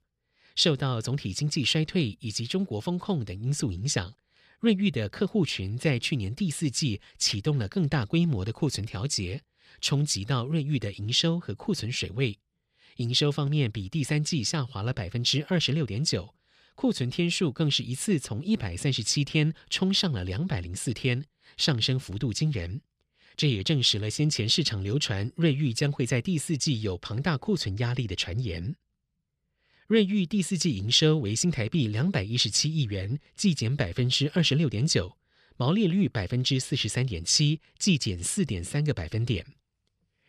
受到总体经济衰退以及中国风控等因素影响，瑞玉的客户群在去年第四季启动了更大规模的库存调节，冲击到瑞玉的营收和库存水位。营收方面比第三季下滑了百分之二十六点九，库存天数更是一次从一百三十七天冲上了两百零四天，上升幅度惊人。这也证实了先前市场流传瑞玉将会在第四季有庞大库存压力的传言。瑞玉第四季营收为新台币两百一十七亿元，计减百分之二十六点九，毛利率百分之四十三点七，减四点三个百分点